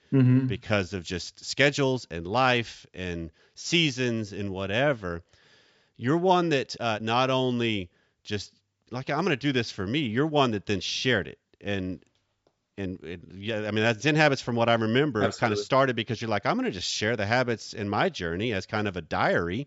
because of just schedules and life and seasons and whatever you're one that uh not only just like I'm going to do this for me you're one that then shared it and and it, yeah, i mean that's in habits from what i remember Absolutely. it kind of started because you're like i'm going to just share the habits in my journey as kind of a diary